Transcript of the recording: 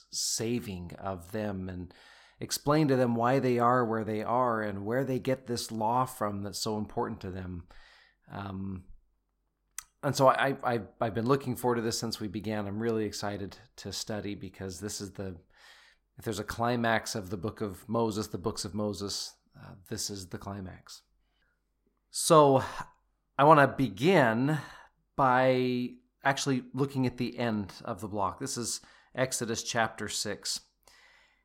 saving of them and explain to them why they are where they are and where they get this law from that's so important to them um, and so I, I, i've been looking forward to this since we began i'm really excited to study because this is the if there's a climax of the book of moses the books of moses uh, this is the climax so i want to begin by actually looking at the end of the block this is exodus chapter 6